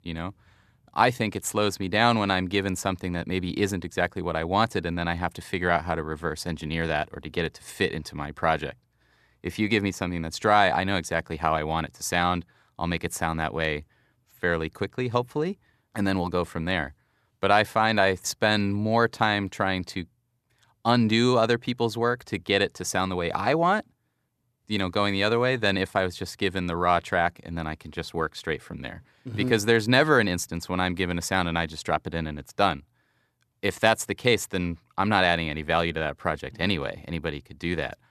You know, I think it slows me down when I'm given something that maybe isn't exactly what I wanted, and then I have to figure out how to reverse engineer that or to get it to fit into my project. If you give me something that's dry, I know exactly how I want it to sound, I'll make it sound that way fairly quickly hopefully, and then we'll go from there. But I find I spend more time trying to undo other people's work to get it to sound the way I want, you know, going the other way than if I was just given the raw track and then I can just work straight from there. Mm-hmm. Because there's never an instance when I'm given a sound and I just drop it in and it's done. If that's the case then I'm not adding any value to that project anyway. Anybody could do that.